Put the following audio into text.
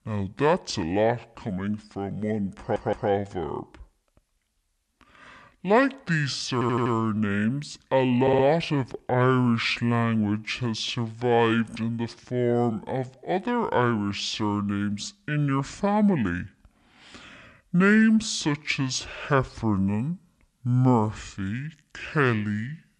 Now that's a lot coming from one proverb. Like these surnames, a lot of Irish language has survived in the form of other Irish surnames in your family. Names such as Heffernan, Murphy, Kelly,